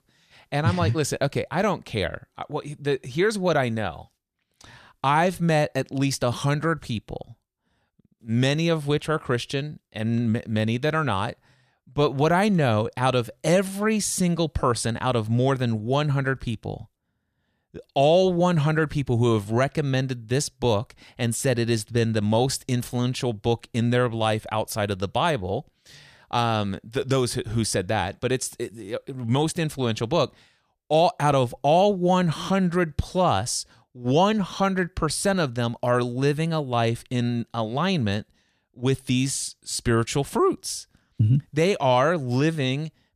And I'm like, listen, okay, I don't care. Well, the, here's what I know. I've met at least a hundred people, many of which are Christian and m- many that are not, but what I know out of every single person out of more than 100 people, all 100 people who have recommended this book and said it has been the most influential book in their life outside of the bible um, th- those who said that but it's it, it, most influential book all, out of all 100 plus 100% of them are living a life in alignment with these spiritual fruits mm-hmm. they are living